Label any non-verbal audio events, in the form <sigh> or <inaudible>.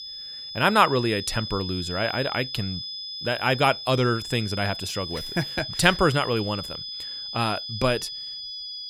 and i'm not really a temper loser i i, I can that, i've got other things that i have to struggle with <laughs> temper is not really one of them uh but